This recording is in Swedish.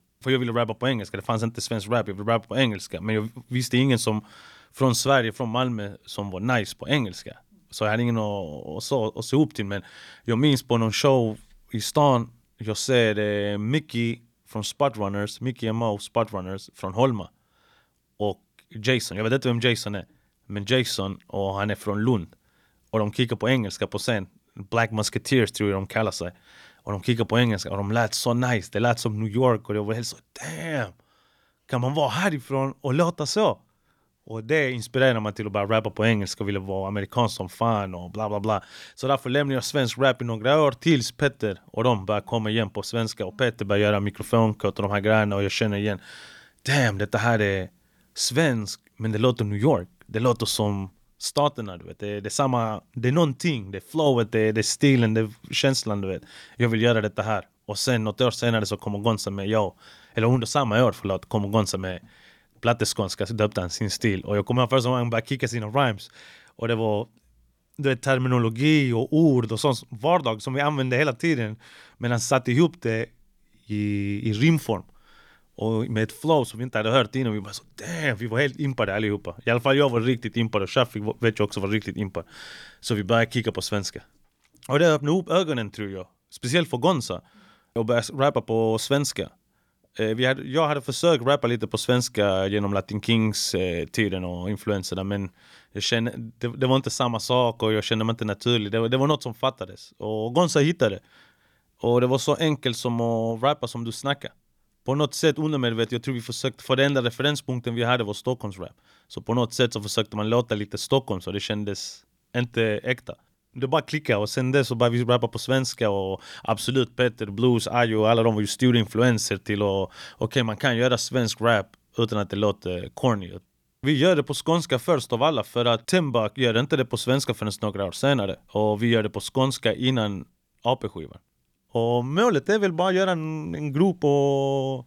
för jag ville rappa på engelska. Det fanns inte svensk rap. Jag ville rappa på engelska. Men jag visste ingen som... Från Sverige, från Malmö som var nice på engelska. Så jag hade ingen att se upp till. Men jag minns på någon show i stan. Jag ser eh, Mickey från Spotrunners. Miki M.O. Spotrunners från Holma. Och Jason. Jag vet inte vem Jason är. Men Jason, och han är från Lund. Och de kikar på engelska på sen Black Musketeers tror jag de kallar sig. Och de kickade på engelska och de lät så nice. Det lät som New York och jag var helt så damn. Kan man vara härifrån och låta så? Och det inspirerar man till att bara rappa på engelska och ville vara amerikansk som fan och bla bla bla. Så därför lämnar jag svensk rap i några år tills Petter och de börjar komma igen på svenska och Peter börjar göra mikrofonkort och de här grejerna och jag känner igen. Damn, det här är svensk. men det låter New York. Det låter som Staterna, det, det är samma, det är någonting, Det är flowet, det, det är stilen, det är känslan, du vet. Jag vill göra detta här. Och sen något år senare så kommer Gonza med jag, Eller under samma år, förlåt, kommer Gonza med Platteskånska, döpte sin stil. Och jag kommer ihåg första att han började kika sina rhymes. Och det var det terminologi och ord och sånt vardag som vi använde hela tiden. Men han satte ihop det i, i rimform. Och med ett flow som vi inte hade hört innan Vi bara så damn, vi var helt impade allihopa I alla fall jag var riktigt impad och Chafic vet jag också var riktigt impad Så vi började kicka på svenska Och det öppnade upp ögonen tror jag Speciellt för Gonza Att börja rappa på svenska vi hade, Jag hade försökt rappa lite på svenska Genom Latin Kings tiden och influenserna Men kände, det, det var inte samma sak och jag kände mig inte naturlig Det var, det var något som fattades Och Gonza hittade det. Och det var så enkelt som att rappa som du snackar på något sätt, undermedvetet, jag tror vi försökte få för det enda referenspunkten vi hade var Stockholmsrap. Så på något sätt så försökte man låta lite Stockholm, så det kändes inte äkta. Det bara klickade och sen det så började vi rappa på svenska och Absolut, Peter Blues, Ayo och alla de var ju studioinfluenser till och okej, okay, man kan göra svensk rap utan att det låter corny. Vi gör det på skånska först av alla för att Timbuk gör inte det på svenska förrän några år senare. Och vi gör det på skånska innan AP-skivan. Målet är väl bara att göra en, en grupp och